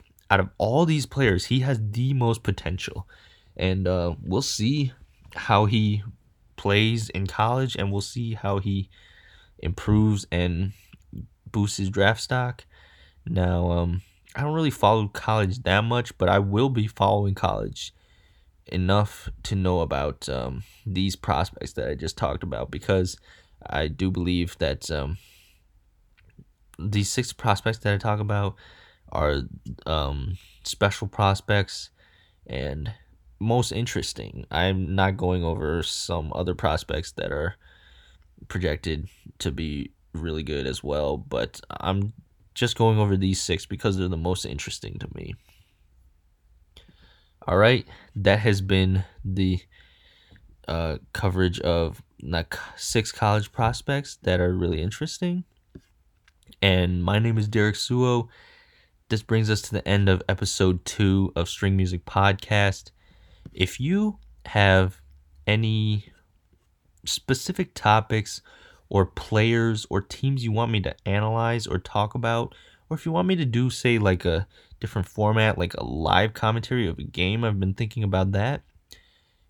out of all these players he has the most potential and uh we'll see how he plays in college, and we'll see how he improves and boosts his draft stock. Now, um, I don't really follow college that much, but I will be following college enough to know about um, these prospects that I just talked about because I do believe that um, these six prospects that I talk about are um, special prospects and most interesting. I'm not going over some other prospects that are projected to be really good as well, but I'm just going over these 6 because they're the most interesting to me. All right, that has been the uh coverage of the uh, 6 college prospects that are really interesting. And my name is Derek Suo. This brings us to the end of episode 2 of String Music Podcast. If you have any specific topics or players or teams you want me to analyze or talk about, or if you want me to do, say, like a different format, like a live commentary of a game, I've been thinking about that.